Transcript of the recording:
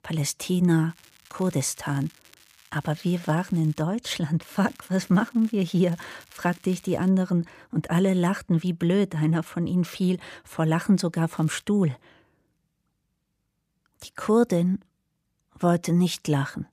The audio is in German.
Palästina, Kurdistan. Aber wir waren in Deutschland, fuck, was machen wir hier? fragte ich die anderen und alle lachten wie blöd. Einer von ihnen fiel vor Lachen sogar vom Stuhl. Die Kurdin wollte nicht lachen,